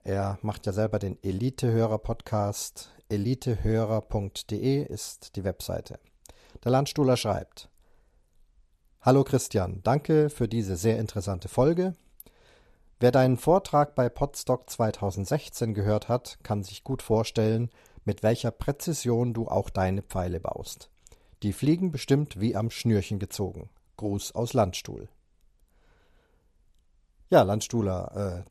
Er macht ja selber den Elitehörer Podcast. Elitehörer.de ist die Webseite. Der Landstuhler schreibt Hallo Christian, danke für diese sehr interessante Folge. Wer deinen Vortrag bei Podstock 2016 gehört hat, kann sich gut vorstellen, mit welcher Präzision du auch deine Pfeile baust. Die fliegen bestimmt wie am Schnürchen gezogen. Gruß aus Landstuhl. Ja, Landstuhler,